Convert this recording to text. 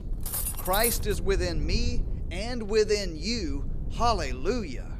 Christ is within me and within you. Hallelujah.